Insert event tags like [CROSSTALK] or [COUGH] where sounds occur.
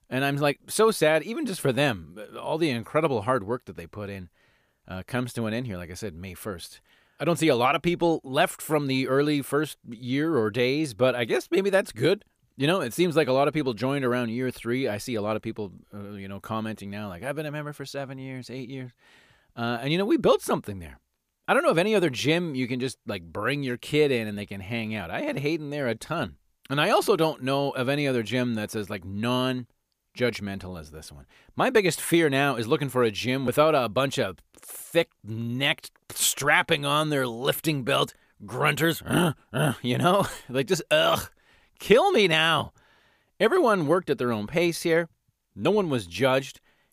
And I'm like, so sad, even just for them, all the incredible hard work that they put in uh, comes to an end here, like I said, May 1st. I don't see a lot of people left from the early first year or days, but I guess maybe that's good. You know, it seems like a lot of people joined around year three. I see a lot of people, uh, you know, commenting now, like, I've been a member for seven years, eight years. Uh, and, you know, we built something there. I don't know of any other gym you can just, like, bring your kid in and they can hang out. I had Hayden there a ton. And I also don't know of any other gym that's as, like, non judgmental as this one. My biggest fear now is looking for a gym without a bunch of thick necked, strapping on their lifting belt grunters. Uh, uh, you know, [LAUGHS] like, just, ugh. Kill me now. Everyone worked at their own pace here. No one was judged.